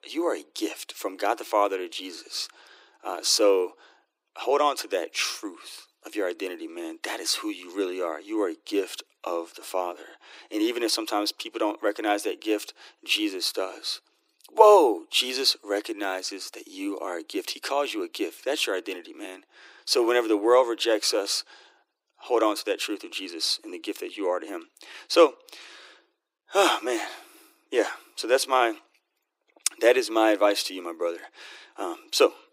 you are a gift from God the Father to Jesus. Uh, so hold on to that truth of your identity man that is who you really are you are a gift of the father and even if sometimes people don't recognize that gift jesus does whoa jesus recognizes that you are a gift he calls you a gift that's your identity man so whenever the world rejects us hold on to that truth of jesus and the gift that you are to him so oh man yeah so that's my that is my advice to you my brother um, so